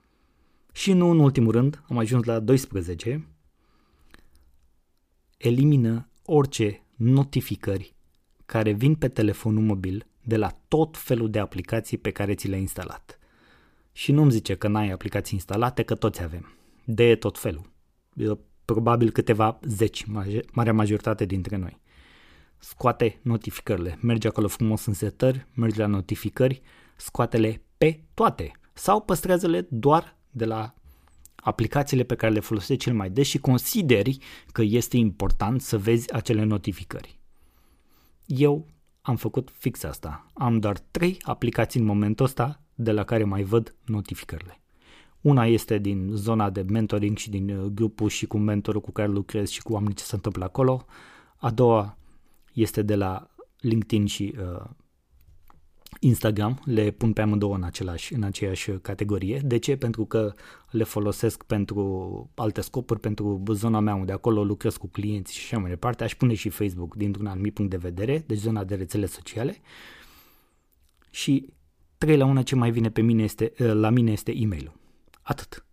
Și nu în ultimul rând, am ajuns la 12. Elimină orice notificări care vin pe telefonul mobil de la tot felul de aplicații pe care ți le-ai instalat și nu mi zice că n-ai aplicații instalate că toți avem de tot felul e probabil câteva zeci maja, marea majoritate dintre noi scoate notificările, mergi acolo frumos în setări, mergi la notificări scoate-le pe toate sau păstrează-le doar de la aplicațiile pe care le folosești cel mai des și consideri că este important să vezi acele notificări eu am făcut fix asta. Am doar trei aplicații în momentul ăsta de la care mai văd notificările. Una este din zona de mentoring și din uh, grupul și cu mentorul cu care lucrez și cu oamenii ce se întâmplă acolo. A doua este de la LinkedIn și uh, Instagram le pun pe amândouă în aceeași, în, aceeași categorie. De ce? Pentru că le folosesc pentru alte scopuri, pentru zona mea unde acolo lucrez cu clienți și așa mai departe. Aș pune și Facebook dintr-un anumit punct de vedere, deci zona de rețele sociale. Și trei una ce mai vine pe mine este, la mine este e mail Atât.